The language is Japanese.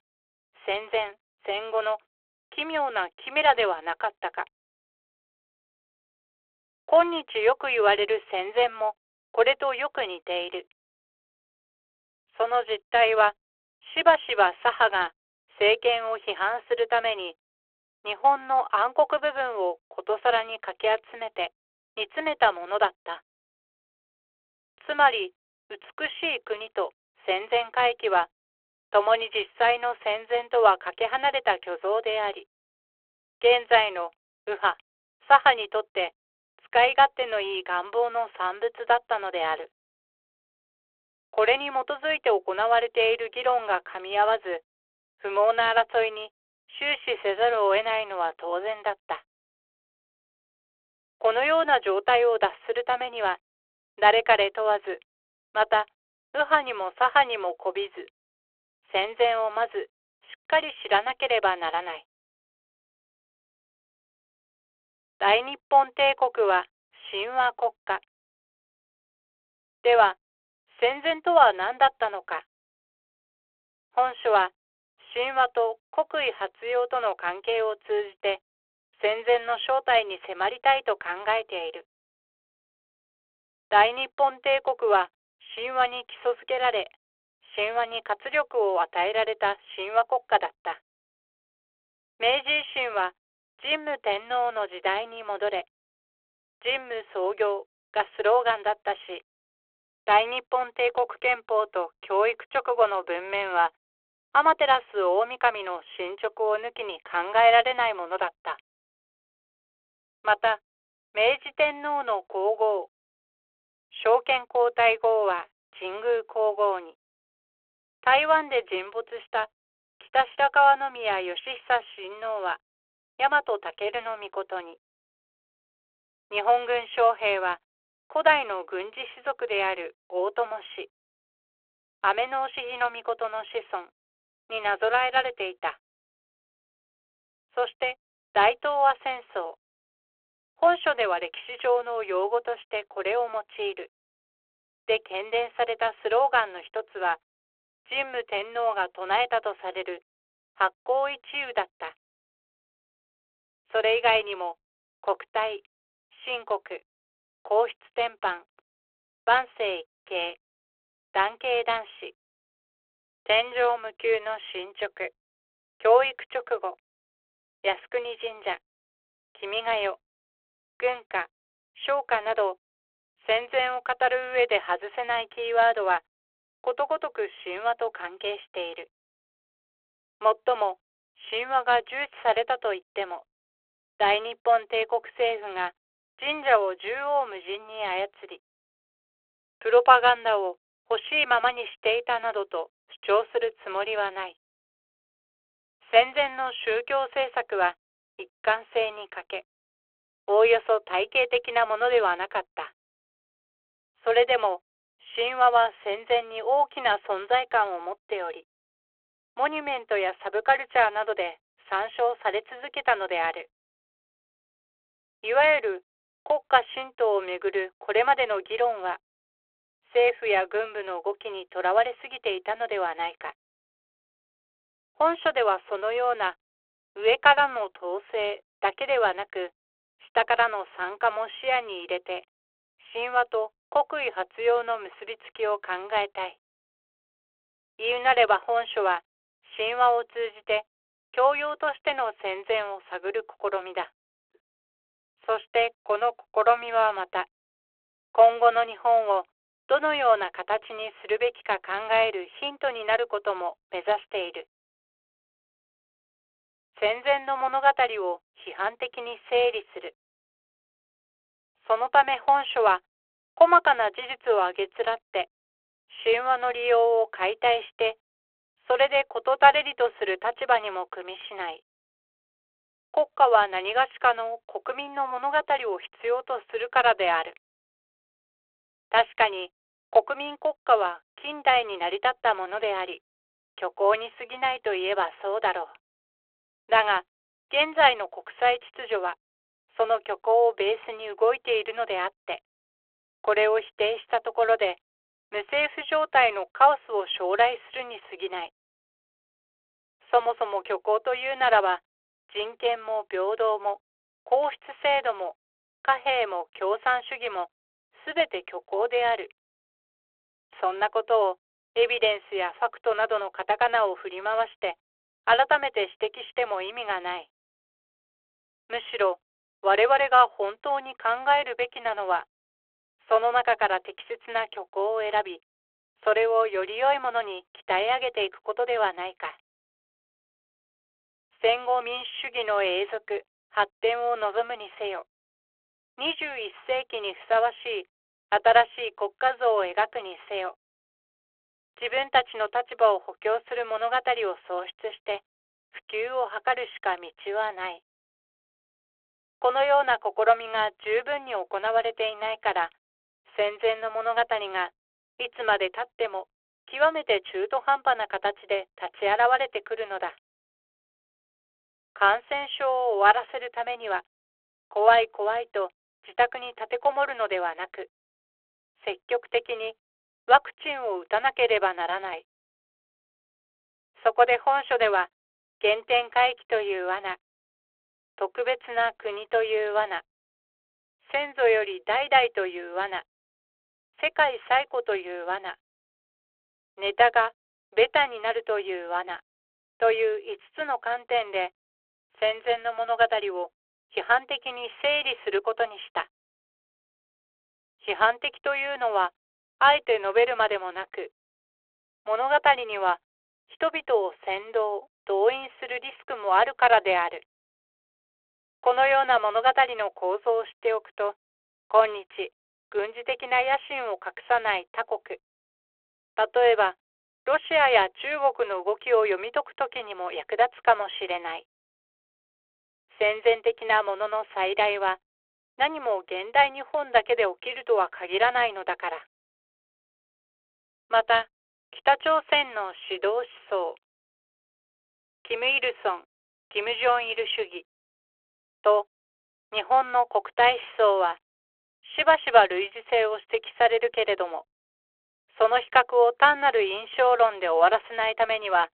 戦前戦後の奇妙なキメラではなかったか今日よく言われる戦前もこれとよく似ているその実態はしばしば左派が政権を批判するために日本の暗黒部分を殊更にかき集めて煮詰めたものだったつまり美しい国と戦前回帰は共に実際の戦前とはかけ離れた巨像であり現在の右派左派にとって使い勝手のいい願望の産物だったのであるこれに基づいて行われている議論がかみ合わず不毛な争いに終始せざるを得ないのは当然だったこのような状態を脱するためには誰かれ問わずまた右派にも左派にもこびず戦前をまずしっかり知らなければならない大日本帝国は神話国家では戦前とは何だったのか本書は「神話と国威発揚との関係を通じて戦前の正体に迫りたいと考えている大日本帝国は神話に基礎づけられ神話に活力を与えられた神話国家だった明治維新は神武天皇の時代に戻れ「神武創業」がスローガンだったし大日本帝国憲法と教育直後の文面はアマテラス大神の進捗を抜きに考えられないものだったまた明治天皇の皇后昭憲皇太后は神宮皇后に台湾で沈没した北白河宮義久親王は大和尊事に日本軍将兵は古代の軍事士族である大友氏雨の押日の尊の子孫になぞらえらえれていたそして「大東亜戦争」「本書では歴史上の用語としてこれを用いる」で兼伝されたスローガンの一つは神武天皇が唱えたとされる八甲一だったそれ以外にも「国体」「秦国」「皇室天畔」「万世一系、男系男子」天上無休の進捗教育直後靖国神社君が代軍化商歌など戦前を語る上で外せないキーワードはことごとく神話と関係しているもっとも神話が重視されたといっても大日本帝国政府が神社を縦横無尽に操りプロパガンダを欲しいままにしていたなどと主張するつもりはない戦前の宗教政策は一貫性に欠けおおよそ体系的なものではなかったそれでも神話は戦前に大きな存在感を持っておりモニュメントやサブカルチャーなどで参照され続けたのであるいわゆる国家神道をめぐるこれまでの議論は政府や軍部の動きにとらわれすぎていたのではないか。本書ではそのような上からの統制だけではなく下からの参加も視野に入れて神話と国威発揚の結びつきを考えたい。言うなれば本書は神話を通じて教養としての戦前を探る試みだ。そしてこの試みはまた今後の日本をどのような形にするべきか考えるヒントになることも目指している戦前の物語を批判的に整理するそのため本書は細かな事実を挙げつらって神話の利用を解体してそれで事たれりとする立場にも組みしない国家は何がしかの国民の物語を必要とするからである確かに国民国家は近代に成り立ったものであり虚構に過ぎないといえばそうだろうだが現在の国際秩序はその虚構をベースに動いているのであってこれを否定したところで無政府状態のカオスを将来するに過ぎないそもそも虚構というならば人権も平等も皇室制度も貨幣も共産主義も全て虚構であるそんなことをエビデンスやファクトなどのカタカナを振り回して改めて指摘しても意味がないむしろ我々が本当に考えるべきなのはその中から適切な虚構を選びそれをより良いものに鍛え上げていくことではないか戦後民主主義の永続発展を望むにせよ21世紀にふさわしい新しい国家像を描くにせよ、自分たちの立場を補強する物語を創出して普及を図るしか道はないこのような試みが十分に行われていないから戦前の物語がいつまでたっても極めて中途半端な形で立ち現れてくるのだ感染症を終わらせるためには怖い怖いと自宅に立てこもるのではなく積極的にワクチンを打たななければならないそこで本書では「原点回帰」という罠「特別な国」という罠「先祖より代々」という罠「世界最古」という罠「ネタがベタになる」という罠という5つの観点で戦前の物語を批判的に整理することにした。批判的というのはあえて述べるまでもなく物語には人々を扇動動員するリスクもあるからであるこのような物語の構造を知っておくと今日軍事的な野心を隠さない他国例えばロシアや中国の動きを読み解くときにも役立つかもしれない戦前的なものの再来は何も現代日本だけで起きるとは限らないのだからまた北朝鮮の指導思想主義と日本の国体思想はしばしば類似性を指摘されるけれどもその比較を単なる印象論で終わらせないためには